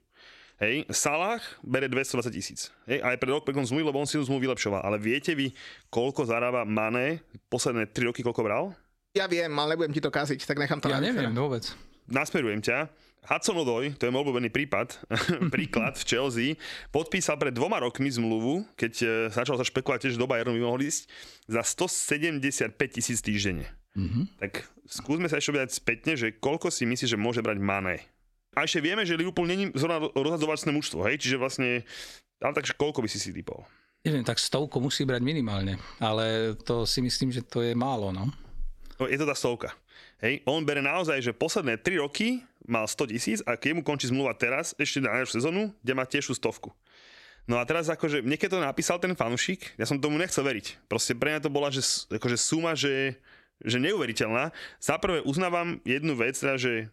hej, Salah bere 220 tisíc, hej, aj pred rok pred koncom zmluvy, lebo on si zmluvy vylepšoval. Ale viete vy, koľko zarába Mane posledné tri roky, koľko bral? Ja viem, ale nebudem ti to kaziť, tak nechám to ja Ja neviem vôbec. Nasmerujem ťa. Hudson Odoj, to je môj prípad, príklad v Chelsea, podpísal pred dvoma rokmi zmluvu, keď začal zašpekovať sa tiež, že doba jarmu by mohli ísť, za 175 tisíc týždenne. Mm-hmm. Tak skúsme sa ešte spätne, že koľko si myslíš, že môže brať Mane. A ešte vieme, že Liverpool není zrovna rozhadovacné mužstvo, hej? Čiže vlastne, ale takže koľko by si si Neviem, ja tak stovku musí brať minimálne, ale to si myslím, že to je málo, no je to tá stovka. Hej. On bere naozaj, že posledné 3 roky mal 100 tisíc a keď mu končí zmluva teraz, ešte na najvejšiu sezonu, kde má tiež stovku. No a teraz akože, mne to napísal ten fanúšik, ja som tomu nechcel veriť. Proste pre mňa to bola, že akože suma, že, že neuveriteľná. Za uznávam jednu vec, teda, že